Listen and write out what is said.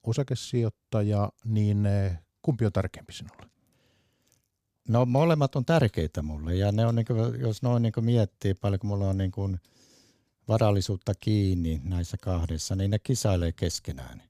osakesijoittaja, niin kumpi on tärkeämpi sinulle? No molemmat on tärkeitä mulle, ja ne on, jos noin miettii paljon, kun mulla on varallisuutta kiinni näissä kahdessa, niin ne kisailee keskenään.